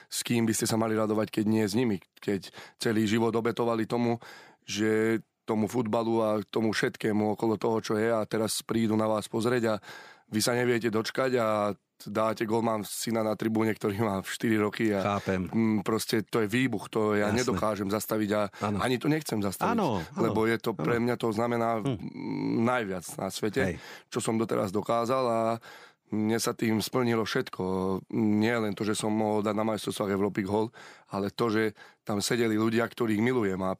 s kým by ste sa mali radovať, keď nie s nimi. Keď celý život obetovali tomu, že tomu futbalu a tomu všetkému okolo toho, čo je a teraz prídu na vás pozrieť a vy sa neviete dočkať a dáte gol, mám syna na tribúne, ktorý má 4 roky a Schápem. proste to je výbuch, to ja Jasne. nedokážem zastaviť a ano. ani to nechcem zastaviť, ano, lebo ano, je to pre ano. mňa to znamená hm. najviac na svete, Hej. čo som doteraz dokázal a mne sa tým splnilo všetko. Nie len to, že som mohol dať na Majestúciach Európy hol, ale to, že tam sedeli ľudia, ktorých milujem a